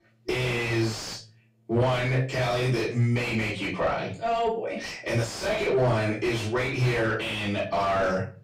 is one callie that may make you cry oh boy and the second one is right here in our